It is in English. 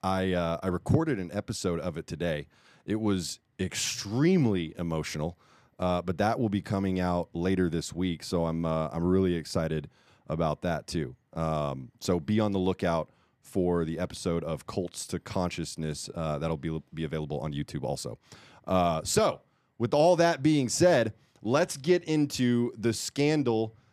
I, uh, I recorded an episode of it today. It was extremely emotional. Uh, but that will be coming out later this week, so I'm uh, I'm really excited about that too. Um, so be on the lookout for the episode of Colts to Consciousness uh, that'll be be available on YouTube also. Uh, so with all that being said, let's get into the scandal uh,